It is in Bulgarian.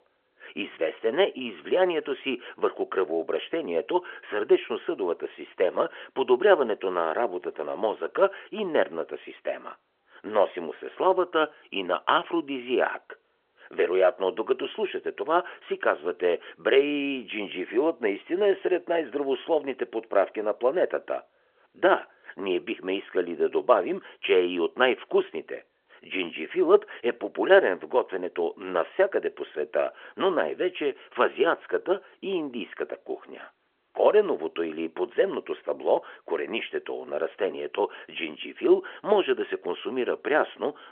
Известен е и извлиянието си върху кръвообращението, сърдечно-съдовата система, подобряването на работата на мозъка и нервната система. Носи му се славата и на афродизиак. Вероятно, докато слушате това, си казвате «Брей, джинджифилът наистина е сред най-здравословните подправки на планетата». Да, ние бихме искали да добавим, че е и от най-вкусните – Джинджифилът е популярен в готвенето навсякъде по света, но най-вече в азиатската и индийската кухня. Кореновото или подземното стабло, коренището на растението джинджифил, може да се консумира прясно,